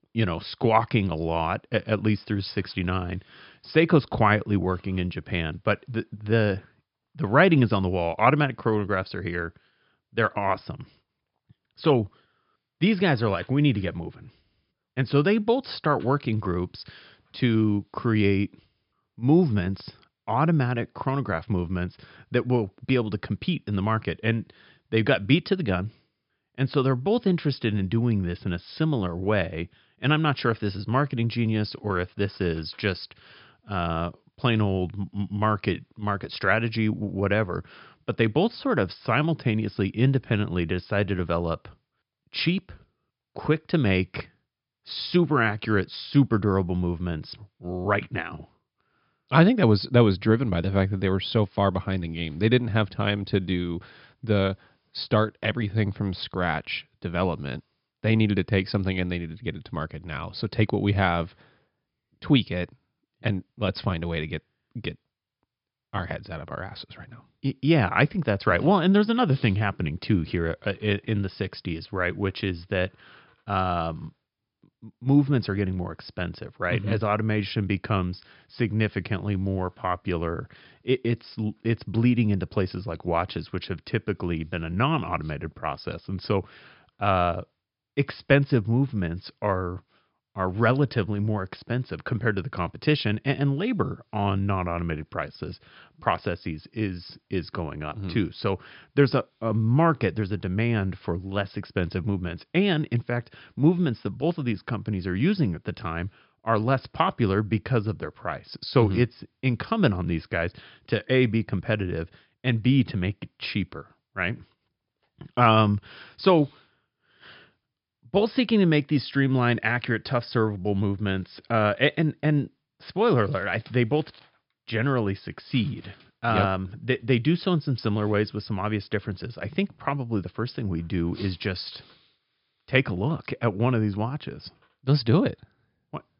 you know squawking a lot at least through 69 Seiko's quietly working in Japan but the the the writing is on the wall automatic chronographs are here they're awesome so these guys are like we need to get moving and so they both start working groups to create movements automatic chronograph movements that will be able to compete in the market and they've got beat to the gun and so they're both interested in doing this in a similar way and I'm not sure if this is marketing genius or if this is just uh, plain old market market strategy whatever but they both sort of simultaneously independently decide to develop cheap, quick to make, super accurate super durable movements right now. I think that was that was driven by the fact that they were so far behind the game. They didn't have time to do the start everything from scratch development. They needed to take something and they needed to get it to market now. So take what we have, tweak it, and let's find a way to get get our heads out of our asses right now. Yeah, I think that's right. Well, and there's another thing happening too here in the '60s, right? Which is that. Um, movements are getting more expensive right mm-hmm. as automation becomes significantly more popular it, it's it's bleeding into places like watches which have typically been a non-automated process and so uh expensive movements are are relatively more expensive compared to the competition and, and labor on non-automated processes is is going up mm-hmm. too. So there's a, a market, there's a demand for less expensive movements. And in fact, movements that both of these companies are using at the time are less popular because of their price. So mm-hmm. it's incumbent on these guys to A, be competitive and B to make it cheaper, right? Um so both seeking to make these streamlined, accurate, tough, servable movements, uh, and, and and spoiler alert, I, they both generally succeed. Um, yep. They they do so in some similar ways with some obvious differences. I think probably the first thing we do is just take a look at one of these watches. Let's do it.